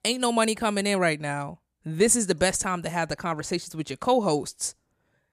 ain't no money coming in right now. This is the best time to have the conversations with your co hosts